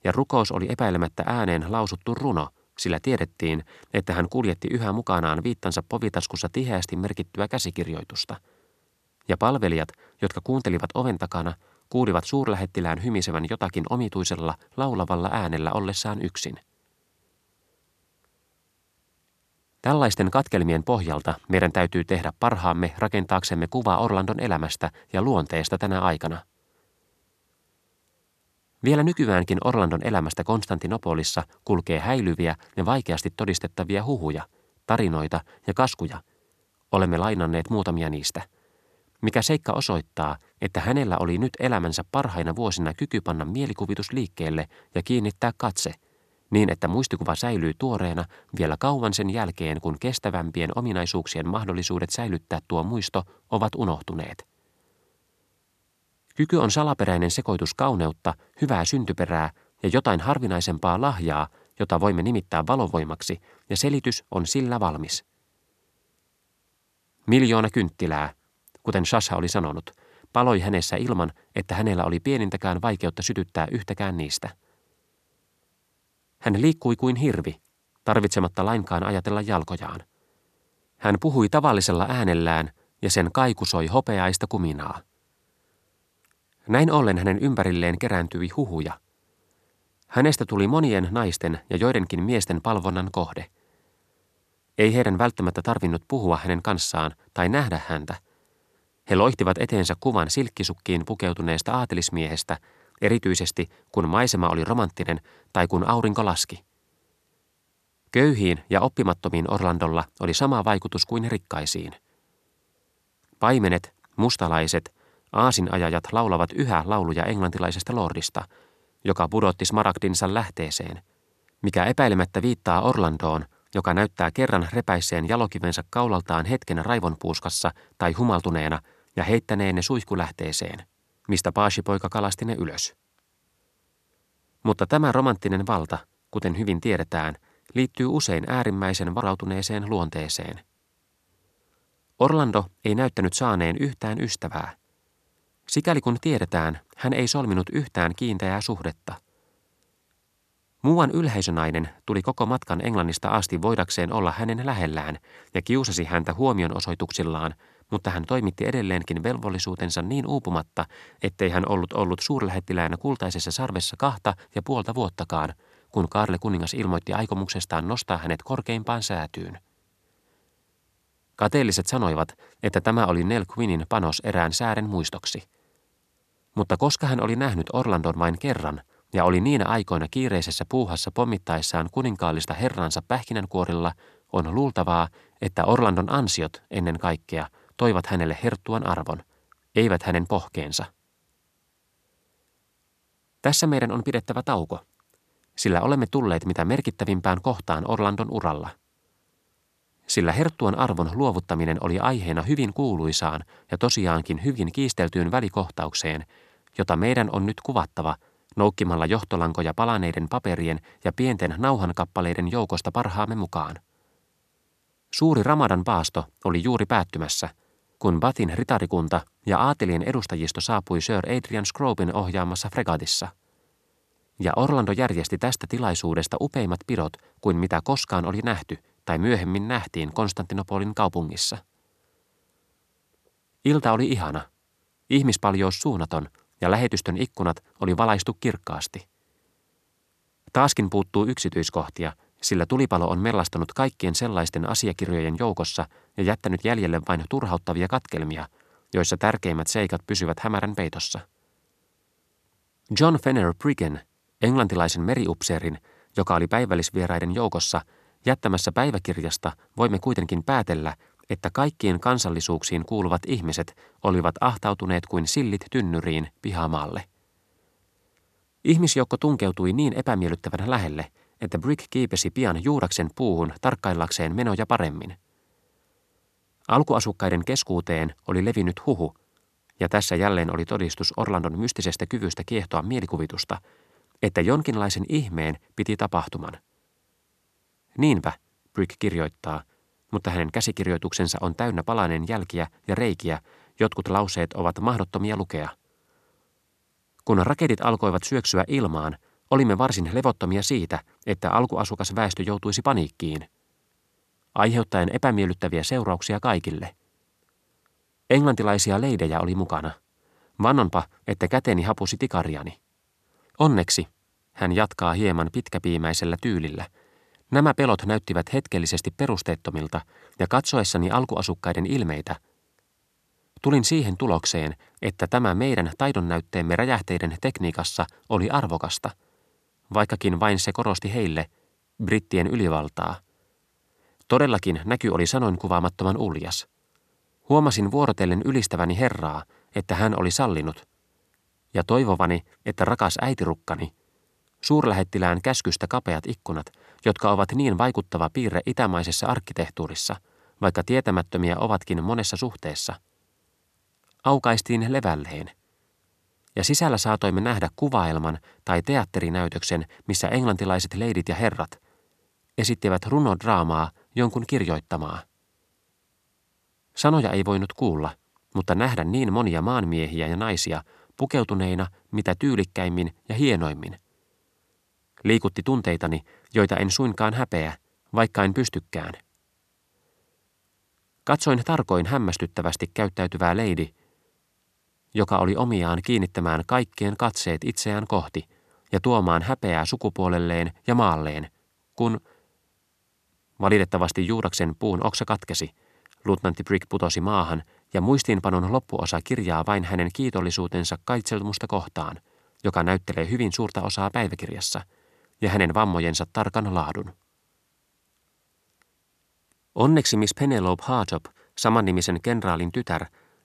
ja rukous oli epäilemättä ääneen lausuttu runo, sillä tiedettiin, että hän kuljetti yhä mukanaan viittansa povitaskussa tiheästi merkittyä käsikirjoitusta. Ja palvelijat, jotka kuuntelivat oven takana, kuulivat suurlähettilään hymisevän jotakin omituisella, laulavalla äänellä ollessaan yksin. Tällaisten katkelmien pohjalta meidän täytyy tehdä parhaamme rakentaaksemme kuvaa Orlandon elämästä ja luonteesta tänä aikana. Vielä nykyväänkin Orlandon elämästä Konstantinopolissa kulkee häilyviä ja vaikeasti todistettavia huhuja, tarinoita ja kaskuja. Olemme lainanneet muutamia niistä, mikä seikka osoittaa, että hänellä oli nyt elämänsä parhaina vuosina kyky panna mielikuvitus liikkeelle ja kiinnittää katse niin, että muistikuva säilyy tuoreena vielä kauan sen jälkeen, kun kestävämpien ominaisuuksien mahdollisuudet säilyttää tuo muisto ovat unohtuneet. Kyky on salaperäinen sekoitus kauneutta, hyvää syntyperää ja jotain harvinaisempaa lahjaa, jota voimme nimittää valovoimaksi, ja selitys on sillä valmis. Miljoona kynttilää, kuten Shasha oli sanonut, paloi hänessä ilman, että hänellä oli pienintäkään vaikeutta sytyttää yhtäkään niistä. Hän liikkui kuin hirvi, tarvitsematta lainkaan ajatella jalkojaan. Hän puhui tavallisella äänellään, ja sen kaikusoi soi hopeaista kuminaa. Näin ollen hänen ympärilleen kerääntyi huhuja. Hänestä tuli monien naisten ja joidenkin miesten palvonnan kohde. Ei heidän välttämättä tarvinnut puhua hänen kanssaan tai nähdä häntä. He lohtivat eteensä kuvan silkkisukkiin pukeutuneesta aatelismiehestä, erityisesti kun maisema oli romanttinen tai kun aurinko laski. Köyhiin ja oppimattomiin Orlandolla oli sama vaikutus kuin rikkaisiin. Paimenet, mustalaiset, ajajat laulavat yhä lauluja englantilaisesta lordista, joka pudotti smaragdinsa lähteeseen, mikä epäilemättä viittaa Orlandoon, joka näyttää kerran repäiseen jalokivensä kaulaltaan hetkenä raivonpuuskassa tai humaltuneena ja heittäneen ne suihkulähteeseen, mistä paasipoika kalasti ne ylös. Mutta tämä romanttinen valta, kuten hyvin tiedetään, liittyy usein äärimmäisen varautuneeseen luonteeseen. Orlando ei näyttänyt saaneen yhtään ystävää, sikäli kun tiedetään, hän ei solminut yhtään kiinteää suhdetta. Muuan ylheisönainen tuli koko matkan Englannista asti voidakseen olla hänen lähellään ja kiusasi häntä huomionosoituksillaan, mutta hän toimitti edelleenkin velvollisuutensa niin uupumatta, ettei hän ollut ollut suurlähettiläänä kultaisessa sarvessa kahta ja puolta vuottakaan, kun Karle kuningas ilmoitti aikomuksestaan nostaa hänet korkeimpaan säätyyn. Kateelliset sanoivat, että tämä oli Nel Quinnin panos erään säären muistoksi mutta koska hän oli nähnyt Orlandon vain kerran ja oli niinä aikoina kiireisessä puuhassa pommittaessaan kuninkaallista herransa pähkinänkuorilla, on luultavaa, että Orlandon ansiot ennen kaikkea toivat hänelle herttuan arvon, eivät hänen pohkeensa. Tässä meidän on pidettävä tauko, sillä olemme tulleet mitä merkittävimpään kohtaan Orlandon uralla. Sillä herttuan arvon luovuttaminen oli aiheena hyvin kuuluisaan ja tosiaankin hyvin kiisteltyyn välikohtaukseen, jota meidän on nyt kuvattava, noukkimalla johtolankoja palaneiden paperien ja pienten nauhankappaleiden joukosta parhaamme mukaan. Suuri Ramadan paasto oli juuri päättymässä, kun Batin ritarikunta ja Aatelien edustajisto saapui Sir Adrian Scroopin ohjaamassa fregadissa. Ja Orlando järjesti tästä tilaisuudesta upeimmat pidot kuin mitä koskaan oli nähty tai myöhemmin nähtiin Konstantinopolin kaupungissa. Ilta oli ihana. Ihmispaljous suunnaton, ja lähetystön ikkunat oli valaistu kirkkaasti. Taaskin puuttuu yksityiskohtia, sillä tulipalo on mellastanut kaikkien sellaisten asiakirjojen joukossa ja jättänyt jäljelle vain turhauttavia katkelmia, joissa tärkeimmät seikat pysyvät hämärän peitossa. John Fenner Briggen, englantilaisen meriupseerin, joka oli päivällisvieraiden joukossa, jättämässä päiväkirjasta voimme kuitenkin päätellä, että kaikkien kansallisuuksiin kuuluvat ihmiset olivat ahtautuneet kuin sillit tynnyriin pihamaalle. Ihmisjoukko tunkeutui niin epämiellyttävän lähelle, että Brick kiipesi pian juuraksen puuhun tarkkaillakseen menoja paremmin. Alkuasukkaiden keskuuteen oli levinnyt huhu, ja tässä jälleen oli todistus Orlandon mystisestä kyvystä kiehtoa mielikuvitusta, että jonkinlaisen ihmeen piti tapahtuman. Niinpä, Brick kirjoittaa, mutta hänen käsikirjoituksensa on täynnä palanen jälkiä ja reikiä, jotkut lauseet ovat mahdottomia lukea. Kun raketit alkoivat syöksyä ilmaan, olimme varsin levottomia siitä, että alkuasukas väestö joutuisi paniikkiin, aiheuttaen epämiellyttäviä seurauksia kaikille. Englantilaisia leidejä oli mukana. Vannonpa, että käteni hapusi tikariani. Onneksi, hän jatkaa hieman pitkäpiimäisellä tyylillä – Nämä pelot näyttivät hetkellisesti perusteettomilta, ja katsoessani alkuasukkaiden ilmeitä, tulin siihen tulokseen, että tämä meidän taidonnäytteemme räjähteiden tekniikassa oli arvokasta, vaikkakin vain se korosti heille brittien ylivaltaa. Todellakin näky oli sanoin kuvaamattoman uljas. Huomasin vuorotellen ylistäväni Herraa, että hän oli sallinut, ja toivovani, että rakas äitirukkani, suurlähettilään käskystä kapeat ikkunat, jotka ovat niin vaikuttava piirre itämaisessa arkkitehtuurissa, vaikka tietämättömiä ovatkin monessa suhteessa, aukaistiin levälleen. Ja sisällä saatoimme nähdä kuvaelman tai teatterinäytöksen, missä englantilaiset leidit ja herrat esittivät runodraamaa jonkun kirjoittamaa. Sanoja ei voinut kuulla, mutta nähdä niin monia maanmiehiä ja naisia pukeutuneina mitä tyylikkäimmin ja hienoimmin liikutti tunteitani, joita en suinkaan häpeä, vaikka en pystykään. Katsoin tarkoin hämmästyttävästi käyttäytyvää leidi, joka oli omiaan kiinnittämään kaikkien katseet itseään kohti ja tuomaan häpeää sukupuolelleen ja maalleen, kun valitettavasti juuraksen puun oksa katkesi, Lutnantti Brick putosi maahan ja muistiinpanon loppuosa kirjaa vain hänen kiitollisuutensa kaitselmusta kohtaan, joka näyttelee hyvin suurta osaa päiväkirjassa – ja hänen vammojensa tarkan laadun. Onneksi Miss Penelope Hartop, samannimisen kenraalin tytär,